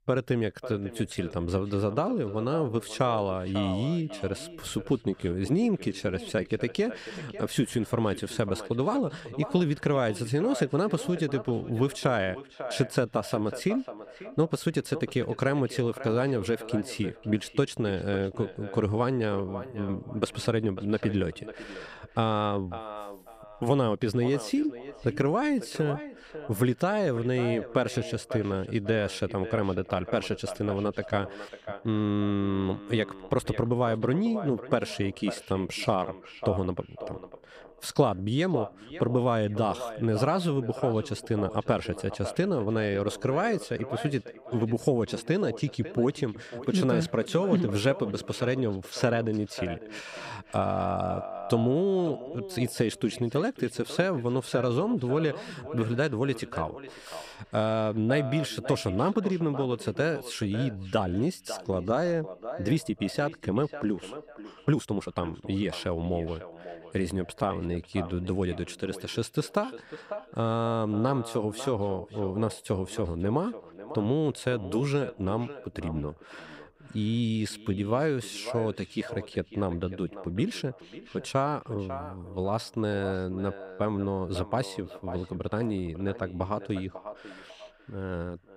перед тим, як цю ціль там задали, вона вивчала її через супутники знімки, через всяке таке, всю цю інформацію в себе складувала. І коли відкривається цей носик, вона по суті, типу, вивчає, чи це та сама ціль. Ну, по суті, це таке окремо вказання вже в кінці. Більш точне коригування безпосередньо на підльоті, а вона опізнає ціль. Закривається, влітає в неї перша частина, іде ще там окрема деталь. Перша частина, вона така, м- як просто пробиває броні, ну перший якийсь там шар, того, там, в склад б'ємо, пробиває дах не зразу, вибухова частина, а перша ця частина вона розкривається, і, по суті, вибухова частина тільки потім починає так. спрацьовувати mm-hmm. вже безпосередньо всередині цілі. А- тому і цей штучний інтелект, і це все воно все разом доволі виглядає доволі цікаво. Е, найбільше те, що нам потрібно було, це те, що її дальність складає 250 км плюс. Плюс тому, що там є ще умови різні обставини, які доводять до 40 Е, Нам цього всього, в нас цього всього немає, тому це дуже нам потрібно. І сподіваюся, що таких ракет нам дадуть побільше, Хоча, власне, напевно, запасів в Великобританії не так багато їх